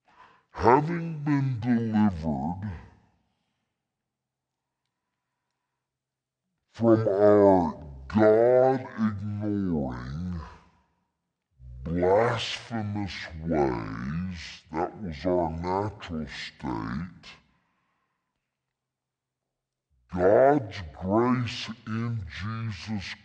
Having been delivered from our God ignoring blasphemous ways, that was our natural state, God's grace in Jesus